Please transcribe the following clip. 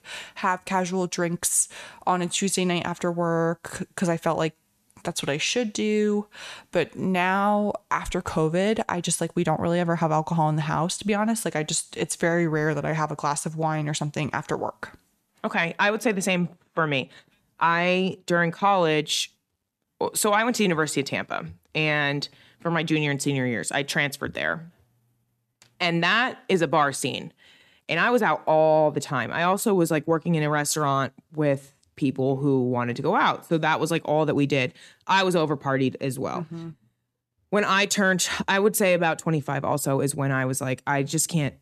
have casual drinks on a Tuesday night after work because I felt like that's what I should do. But now after COVID, I just like we don't really ever have alcohol in the house, to be honest. Like, I just, it's very rare that I have a glass of wine or something after work. Okay. I would say the same for me. I during college, so I went to the University of Tampa, and for my junior and senior years, I transferred there, and that is a bar scene, and I was out all the time. I also was like working in a restaurant with people who wanted to go out, so that was like all that we did. I was overpartied as well. Mm-hmm. When I turned, I would say about twenty-five. Also, is when I was like, I just can't